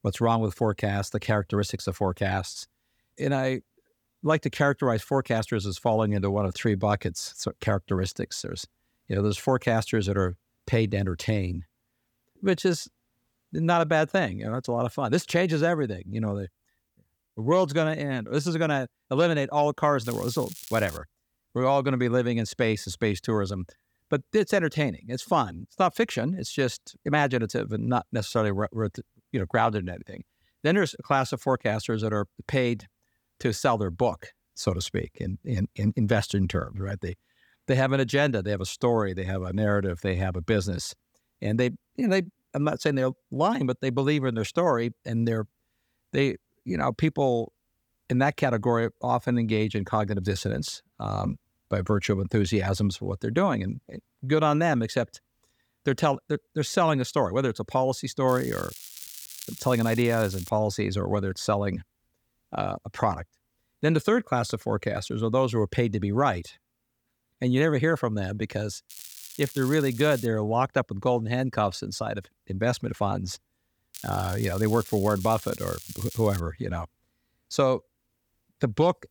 what's wrong with forecasts the characteristics of forecasts and i like to characterize forecasters as falling into one of three buckets so characteristics there's you know there's forecasters that are paid to entertain which is not a bad thing that's you know, a lot of fun this changes everything you know the, the world's going to end. Or this is going to eliminate all the cars in the world. Will, whatever, we're all going to be living in space and space tourism. But it's entertaining. It's fun. It's not fiction. It's just imaginative and not necessarily re- re- you know grounded in anything. Then there's a class of forecasters that are paid to sell their book, so to speak, in, in in investing terms. Right? They they have an agenda. They have a story. They have a narrative. They have a business, and they you know they I'm not saying they're lying, but they believe in their story and they're they you know people in that category often engage in cognitive dissonance um, by virtue of enthusiasms for what they're doing and, and good on them except they're telling they're, they're selling a story whether it's a policy story or telling an idea as in policies or whether it's selling uh, a product then the third class of forecasters are those who are paid to be right and you never hear from them because if they're really good they're locked up with golden handcuffs inside of investment funds uh, you know, they work for Warren Buffett or whoever. You know, so the book